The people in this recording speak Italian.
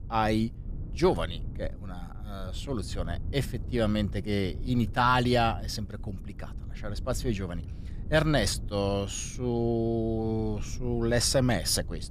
ai... Giovani, che è una uh, soluzione effettivamente che in Italia è sempre complicata. Lasciare spazio ai giovani. Ernesto, su, sull'SMS,